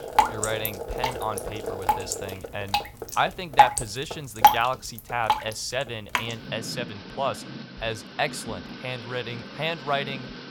you're writing pen on paper with this thing and i think that positions the galaxy tab s7 and s7 plus as excellent handwriting handwriting